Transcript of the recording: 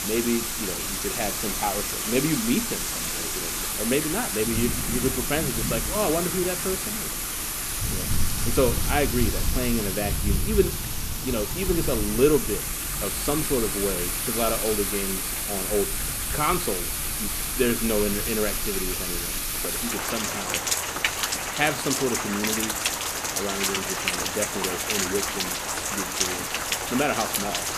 Maybe, you know, you could have some power struggle. Maybe you meet them someday, you know, or maybe not. Maybe you, your group of friends are just like, Oh, I wonder who that person is, you know. And so I agree that playing in a vacuum, even, you know, even just a little bit of some sort of way, because a lot of older games on old consoles, you, there's no inter- interactivity with anyone. But if you could somehow have some sort of community, around the games you're playing it definitely does enrich the experience no matter how small